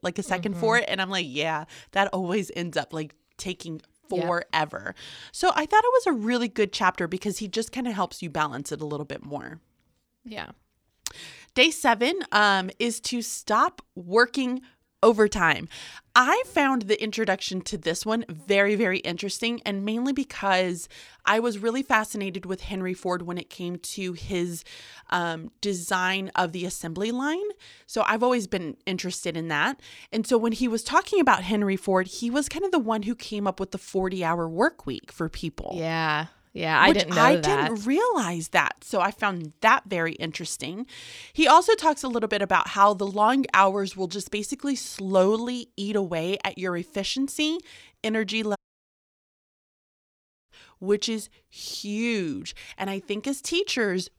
like a second mm-hmm. for it and i'm like yeah that always ends up like taking forever yeah. so i thought it was a really good chapter because he just kind of helps you balance it a little bit more yeah day 7 um is to stop working over time, I found the introduction to this one very, very interesting, and mainly because I was really fascinated with Henry Ford when it came to his um, design of the assembly line. So I've always been interested in that. And so when he was talking about Henry Ford, he was kind of the one who came up with the 40 hour work week for people. Yeah. Yeah, I, which didn't, know I that. didn't realize that. So I found that very interesting. He also talks a little bit about how the long hours will just basically slowly eat away at your efficiency, energy levels, which is huge. And I think as teachers,